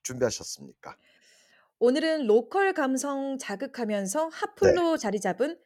준비하셨습니까? 오늘은 로컬 감성 자극하면서 핫플로 네. 자리 잡은